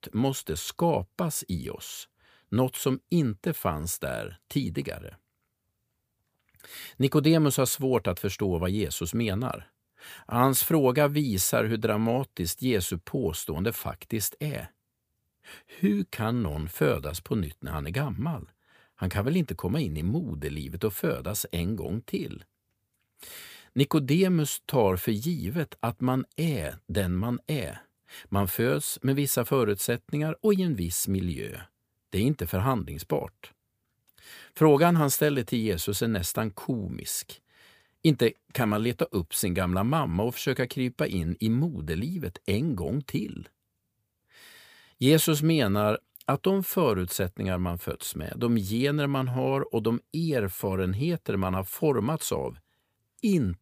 måste skapas i oss något som inte fanns där tidigare. Nikodemus har svårt att förstå vad Jesus menar. Hans fråga visar hur dramatiskt Jesu påstående faktiskt är. Hur kan någon födas på nytt när han är gammal? Han kan väl inte komma in i moderlivet och födas en gång till? Nikodemus tar för givet att man är den man är. Man föds med vissa förutsättningar och i en viss miljö det är inte förhandlingsbart. Frågan han ställer till Jesus är nästan komisk. Inte kan man leta upp sin gamla mamma och försöka krypa in i modelivet en gång till? Jesus menar att de förutsättningar man föds med, de gener man har och de erfarenheter man har formats av